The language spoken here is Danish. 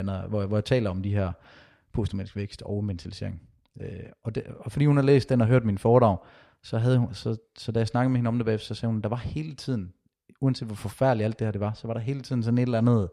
hvor jeg hvor jeg taler om de her post og vækst og mentalisering. Øh, og, det, og fordi hun har læst den, og hørt min foredrag, så, havde hun, så, så, så da jeg snakkede med hende om det, bag, så sagde hun, der var hele tiden, uanset hvor forfærdeligt alt det her det var, så var der hele tiden sådan et eller andet,